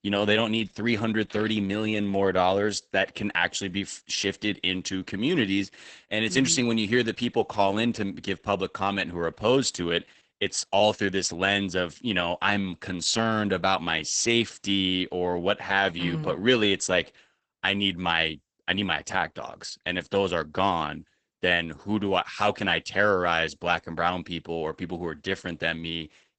you know they don't need 330 million more dollars that can actually be f- shifted into communities and it's mm-hmm. interesting when you hear the people call in to give public comment who are opposed to it it's all through this lens of you know i'm concerned about my safety or what have you mm. but really it's like i need my I need my attack dogs. And if those are gone, then who do I, how can I terrorize black and brown people or people who are different than me